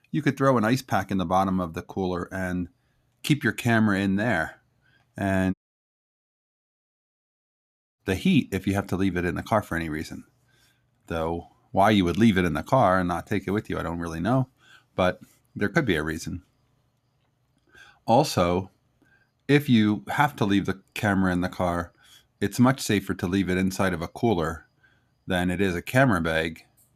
you could throw an ice pack in the bottom of the cooler and Keep your camera in there and the heat if you have to leave it in the car for any reason. Though, why you would leave it in the car and not take it with you, I don't really know, but there could be a reason. Also, if you have to leave the camera in the car, it's much safer to leave it inside of a cooler than it is a camera bag